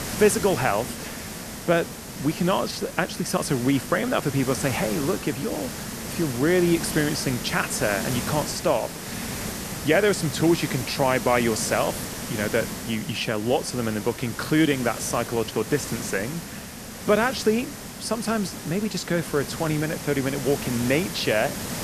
physical health. But we can actually actually start to reframe that for people and say, hey, look, if you're if you're really experiencing chatter and you can't stop, yeah, there are some tools you can try by yourself. You know that you you share lots of them in the book, including that psychological distancing. But actually. Sometimes maybe just go for a twenty-minute, thirty-minute walk in nature